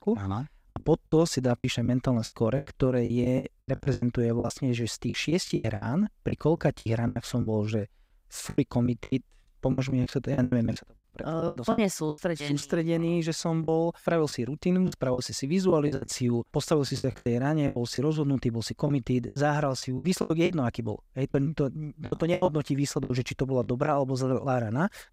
Áno. A pod to si napíšem mentálne skore, ktoré je, reprezentuje vlastne, že z tých šiestich hrán, pri koľkatých hranách som bol, že fully committed, pomôž mi, nech sa to, ja neviem, nech sa to. To, to plne doskúra. sústredený. sústredený, no. že som bol, spravil si rutinu, spravil si si vizualizáciu, postavil si sa k tej rane, bol si rozhodnutý, bol si committed, zahral si ju. Výsledok je jedno, aký bol. Ej, to, to no, Toto no, nehodnotí no. výsledok, že či to bola dobrá alebo zlá rana.